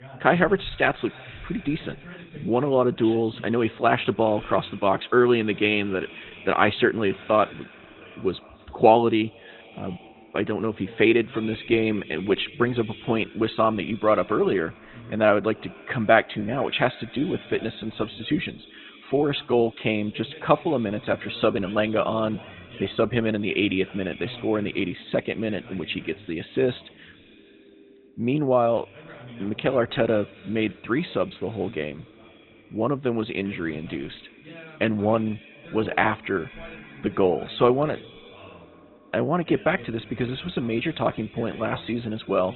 kai Havertz's stats look pretty decent won a lot of duels i know he flashed a ball across the box early in the game that it, that i certainly thought w- was quality uh, I don't know if he faded from this game, which brings up a point with Sam that you brought up earlier and that I would like to come back to now, which has to do with fitness and substitutions. Forest goal came just a couple of minutes after subbing and Lenga on. They sub him in in the 80th minute. They score in the 82nd minute, in which he gets the assist. Meanwhile, Mikel Arteta made three subs the whole game. One of them was injury induced, and one was after the goal. So I want to. I want to get back to this because this was a major talking point last season as well,